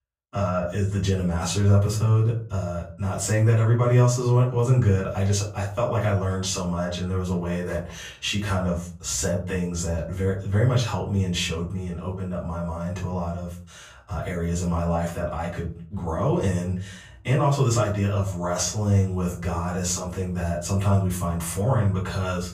Uh, is the Jenna Masters episode uh not saying that everybody else's wasn't good. I just I felt like I learned so much, and there was a way that she kind of said things that very very much helped me and showed me and opened up my mind to a lot of uh areas in my life that I could grow in, and also this idea of wrestling with God is something that sometimes we find foreign because